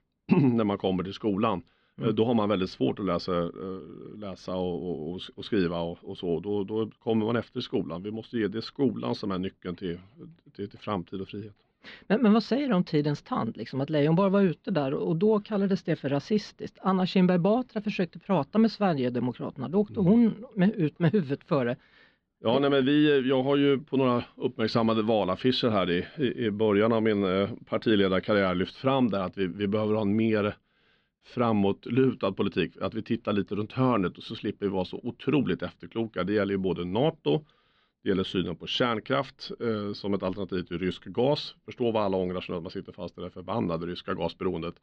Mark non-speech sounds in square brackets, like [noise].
[hör] när man kommer till skolan. Mm. Då har man väldigt svårt att läsa, läsa och, och, och skriva och, och så. Då, då kommer man efter skolan. Vi måste ge det skolan som är nyckeln till, till, till framtid och frihet. Men, men vad säger du om tidens tand? Liksom? Att bara var ute där och, och då kallades det för rasistiskt. Anna Kinberg Batra försökte prata med Sverigedemokraterna, då åkte mm. hon med, ut med huvudet före. Ja, nej men vi, jag har ju på några uppmärksammade valaffischer här i, i början av min partiledarkarriär lyft fram det att vi, vi behöver ha en mer framåtlutad politik. Att vi tittar lite runt hörnet och så slipper vi vara så otroligt efterkloka. Det gäller ju både NATO, det gäller synen på kärnkraft eh, som ett alternativ till rysk gas. Förstå vad alla ångrar sig nu att man sitter fast i det förbannade ryska gasberoendet.